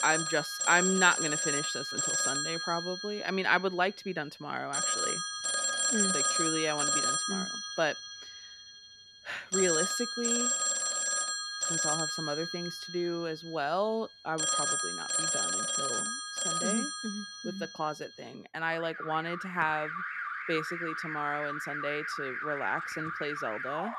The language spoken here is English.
i'm just i'm not gonna finish this until sunday probably i mean i would like to be done tomorrow actually mm. like truly i want to be done tomorrow mm. but realistically since I'll have some other things to do as well, I will probably not be done until Sunday mm-hmm, with mm-hmm. the closet thing. And I like wanted to have basically tomorrow and Sunday to relax and play Zelda